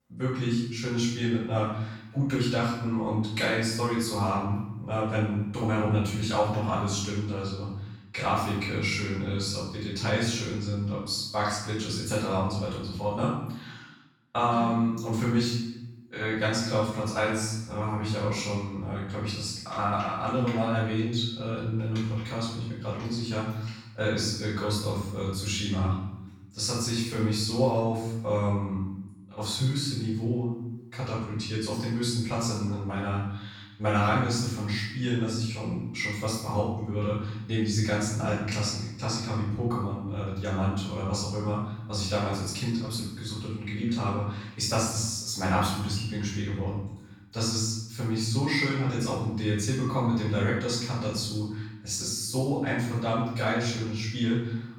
wirklich schönes Spiel mit einer gut durchdachten und geilen Story zu haben. Na, wenn drumherum natürlich auch noch alles stimmt. Also Grafik äh, schön ist, ob die Details schön sind, ob es Bugs, Glitches etc. und so weiter und so fort. Ne? Okay. Ähm, und für mich... Ganz klar, auf Platz 1 äh, habe ich ja auch schon, äh, glaube ich, das andere Mal erwähnt äh, in, in einem Podcast, bin ich mir gerade unsicher, äh, ist äh, Ghost of äh, Tsushima. Das hat sich für mich so auf, ähm, aufs höchste Niveau katapultiert, so auf den höchsten Platz in, in meiner. In meiner Rangliste von Spielen, dass ich schon, schon fast behaupten würde, neben diese ganzen alten Klassiker wie Pokémon, äh, Diamant oder was auch immer, was ich damals als Kind absolut gesuchtet und geliebt habe, ist das, das ist mein absolutes Lieblingsspiel geworden. Das ist für mich so schön, hat jetzt auch ein DLC bekommen mit dem Director's Cut dazu. Es ist so ein verdammt geil schönes Spiel.